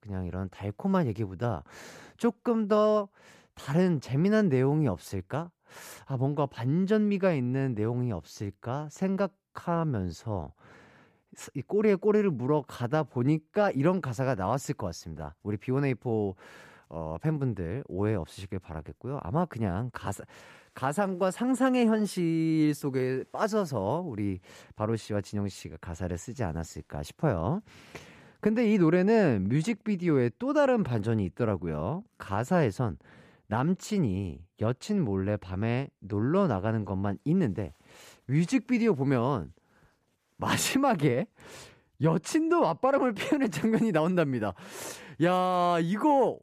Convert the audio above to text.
이런 달콤한 얘기보다 조금 더 다른 재미난 내용이 없을까 아 뭔가 반전미가 있는 내용이 없을까 생각하면서 꼬리에 꼬리를 물어가다 보니까 이런 가사가 나왔을 것 같습니다 우리 비오네이포 어 팬분들 오해 없으시길 바라겠고요 아마 그냥 가사, 가상과 상상의 현실 속에 빠져서 우리 바로씨와 진영씨가 가사를 쓰지 않았을까 싶어요 근데 이 노래는 뮤직비디오에 또 다른 반전이 있더라고요 가사에선 남친이 여친 몰래 밤에 놀러 나가는 것만 있는데 뮤직비디오 보면 마지막에 여친도 앞바람을 피우는 장면이 나온답니다 야, 이거